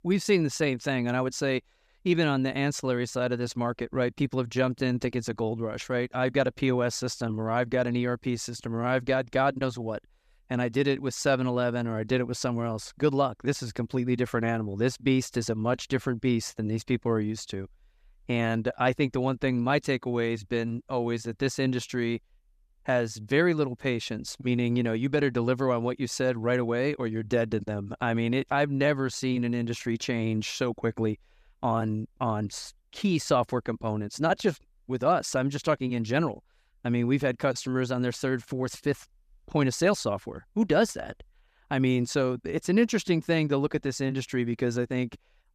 we've seen the same thing, and I would say even on the ancillary side of this market right people have jumped in think it's a gold rush right i've got a pos system or i've got an erp system or i've got god knows what and i did it with 711 or i did it with somewhere else good luck this is a completely different animal this beast is a much different beast than these people are used to and i think the one thing my takeaway has been always that this industry has very little patience meaning you know you better deliver on what you said right away or you're dead to them i mean it, i've never seen an industry change so quickly on on key software components not just with us i'm just talking in general i mean we've had customers on their third fourth fifth point of sale software who does that i mean so it's an interesting thing to look at this industry because i think